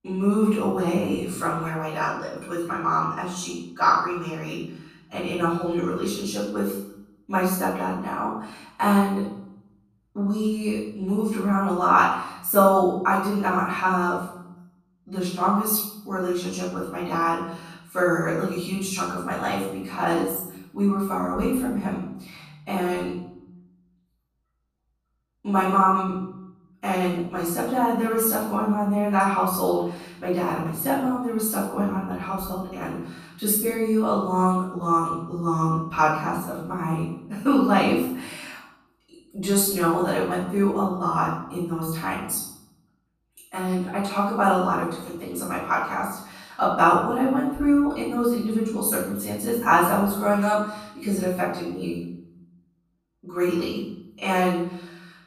moved away from where my dad lived with my mom as she got remarried and in a whole new relationship with. My stepdad now, and we moved around a lot. So I did not have the strongest relationship with my dad for like a huge chunk of my life because we were far away from him. And my mom. And my stepdad, there was stuff going on there in that household. My dad and my stepmom, there was stuff going on in that household. And to spare you a long, long, long podcast of my life, just know that I went through a lot in those times. And I talk about a lot of different things on my podcast about what I went through in those individual circumstances as I was growing up because it affected me greatly. And